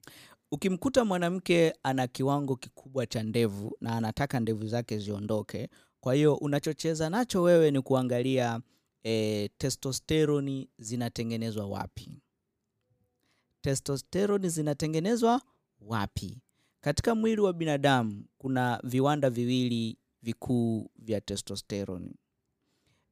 ukimkuta mwanamke ana kiwango kikubwa cha ndevu na anataka ndevu zake ziondoke kwa hiyo unachocheza nacho wewe ni kuangalia e, testosteroni zinatengenezwa wapi testosteroni zinatengenezwa wapi katika mwili wa binadamu kuna viwanda viwili vikuu vya testosteron